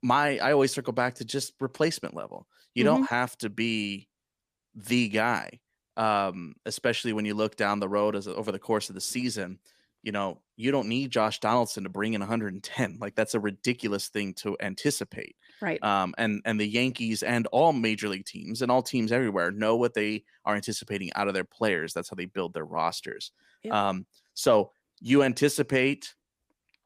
my i always circle back to just replacement level you mm-hmm. don't have to be the guy um, especially when you look down the road as over the course of the season you know you don't need josh donaldson to bring in 110 like that's a ridiculous thing to anticipate right um, and and the yankees and all major league teams and all teams everywhere know what they are anticipating out of their players that's how they build their rosters yeah. um, so you anticipate